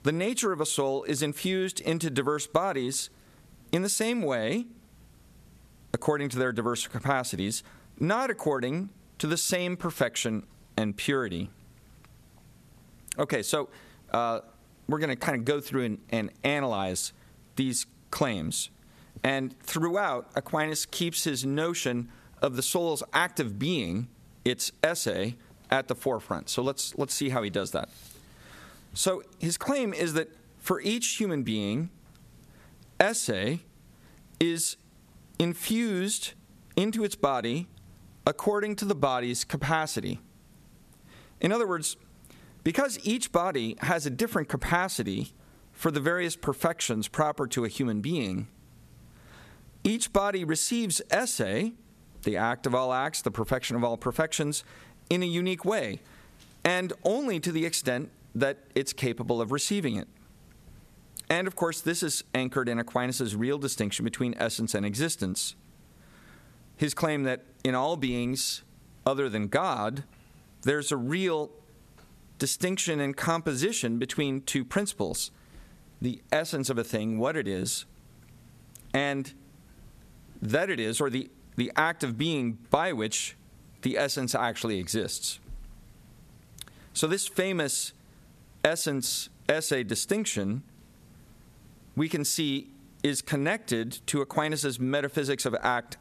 the nature of a soul is infused into diverse bodies in the same way, according to their diverse capacities, not according to the same perfection and purity. Okay, so uh, we're going to kind of go through and, and analyze these claims, and throughout Aquinas keeps his notion of the soul's active being, its esse, at the forefront. So let's let's see how he does that. So his claim is that for each human being, esse is infused into its body according to the body's capacity. In other words. Because each body has a different capacity for the various perfections proper to a human being, each body receives esse, the act of all acts, the perfection of all perfections, in a unique way, and only to the extent that it's capable of receiving it. And of course, this is anchored in Aquinas' real distinction between essence and existence, his claim that in all beings other than God, there's a real Distinction and composition between two principles the essence of a thing, what it is, and that it is, or the, the act of being by which the essence actually exists. So, this famous essence essay distinction we can see is connected to Aquinas's metaphysics of act